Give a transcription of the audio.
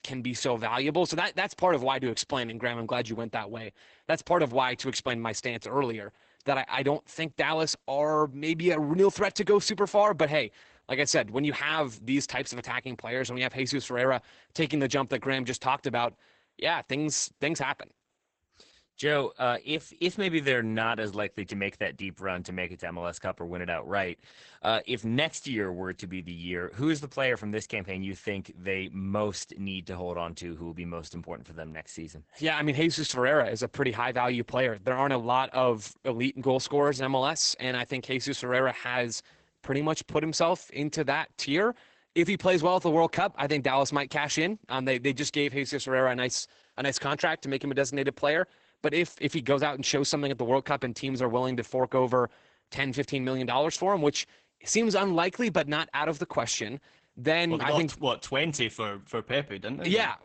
can be so valuable so that, that's part of why to explain and graham i'm glad you went that way that's part of why to explain my stance earlier that I, I don't think dallas are maybe a real threat to go super far but hey like i said when you have these types of attacking players when you have jesús ferreira taking the jump that graham just talked about yeah things things happen Joe, uh, if, if maybe they're not as likely to make that deep run to make it to MLS Cup or win it outright, uh, if next year were to be the year, who is the player from this campaign you think they most need to hold on to who will be most important for them next season? Yeah, I mean, Jesus Ferreira is a pretty high value player. There aren't a lot of elite goal scorers in MLS, and I think Jesus Ferreira has pretty much put himself into that tier. If he plays well at the World Cup, I think Dallas might cash in. Um, they, they just gave Jesus Ferreira a nice, a nice contract to make him a designated player. But if, if he goes out and shows something at the World Cup and teams are willing to fork over $10, $15 million for him, which seems unlikely but not out of the question, then. Well, they got I think, t- what, 20 for for Pepe, didn't they? Yeah,